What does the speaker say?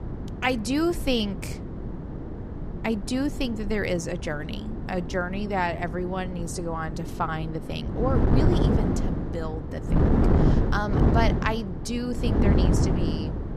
i do think I do think that there is a journey, a journey that everyone needs to go on to find the thing or really even to build the thing. Um, but I do think there needs to be